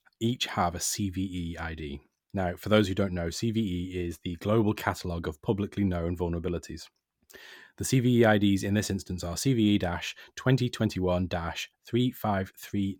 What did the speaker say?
each have a CVE ID. Now, for those who don't know, CVE is the Global Catalogue of Publicly Known Vulnerabilities the cve ids in this instance are cve-2021-35392 all the way through to